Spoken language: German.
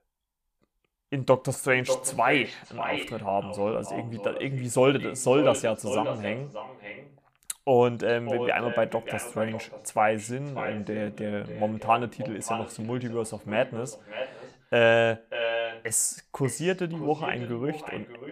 in Doctor Strange 2 einen Auftritt haben soll. Also irgendwie, da, irgendwie soll, das, soll das ja zusammenhängen. Und ähm, wenn wir einmal bei Doctor Strange 2 sind, ähm, der, der momentane Titel ist ja noch zu Multiverse of Madness, äh, es kursierte die Woche ein Gerücht und